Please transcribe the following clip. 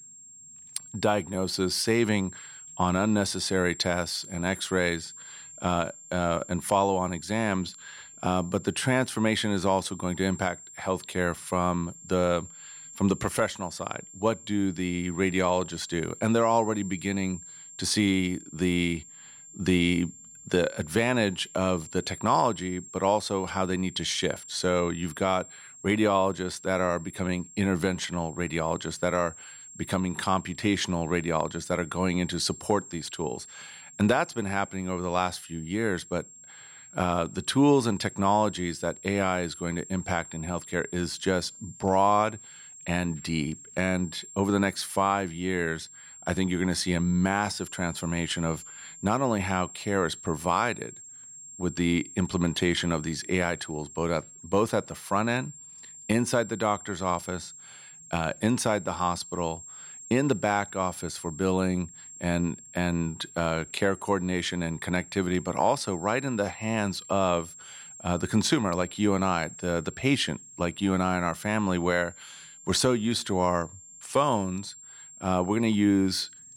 diagnosis saving on unnecessary tests and x-rays uh, uh, and follow-on exams uh, but the transformation is also going to impact healthcare from the from the professional side, what do the radiologists do? And they're already beginning to see the, the, the advantage of the technology, but also how they need to shift. So you've got radiologists that are becoming interventional radiologists, that are becoming computational radiologists, that are going in to support these tools. And that's been happening over the last few years, but uh, the tools and technologies that AI is going to impact in healthcare is just broad. And deep and over the next five years, I think you're going to see a massive transformation of not only how care is provided with the implementation of these AI tools, both at both at the front end, inside the doctor's office, uh, inside the hospital, in the back office for billing and and uh, care coordination and connectivity, but also right in the hands of uh, the consumer, like you and I, the the patient, like you and I and our family, where we're so used to our phones uh, we're going to use